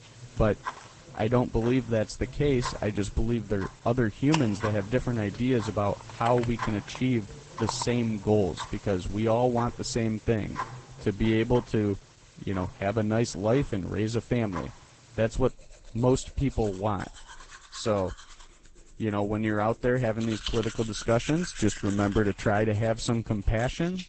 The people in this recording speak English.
but I don't believe that's the case. I just believe there are other humans that have different ideas about how we can achieve the same goals because we all want the same thing to be able to, you know, have a nice life and raise a family. That's what. Most people want. So, you know, when you're out there having these political discussions, just remember to try to have some compassion